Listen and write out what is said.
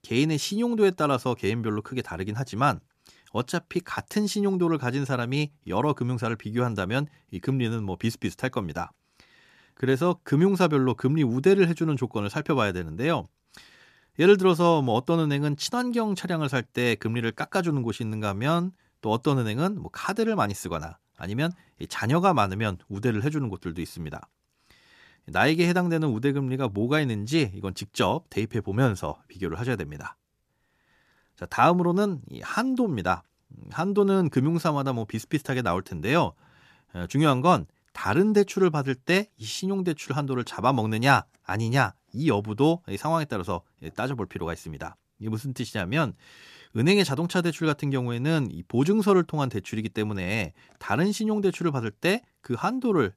개인의 신용도에 따라서 개인별로 크게 다르긴 하지만 어차피 같은 신용도를 가진 사람이 여러 금융사를 비교한다면 이 금리는 뭐 비슷비슷할 겁니다. 그래서 금융사별로 금리 우대를 해주는 조건을 살펴봐야 되는데요. 예를 들어서 뭐 어떤 은행은 친환경 차량을 살때 금리를 깎아주는 곳이 있는가 하면 또 어떤 은행은 뭐 카드를 많이 쓰거나 아니면 자녀가 많으면 우대를 해주는 곳들도 있습니다. 나에게 해당되는 우대금리가 뭐가 있는지 이건 직접 대입해 보면서 비교를 하셔야 됩니다. 자, 다음으로는 이 한도입니다. 한도는 금융사마다 뭐 비슷비슷하게 나올 텐데요. 중요한 건 다른 대출을 받을 때이 신용대출 한도를 잡아먹느냐, 아니냐, 이 여부도 이 상황에 따라서 따져볼 필요가 있습니다. 이게 무슨 뜻이냐면 은행의 자동차 대출 같은 경우에는 이 보증서를 통한 대출이기 때문에 다른 신용대출을 받을 때그 한도를